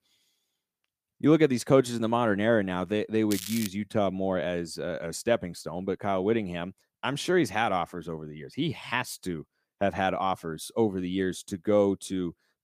you look at these coaches in the modern era now, they they would use Utah more as a, a stepping stone. But Kyle Whittingham, I'm sure he's had offers over the years. He has to. Have had offers over the years to go to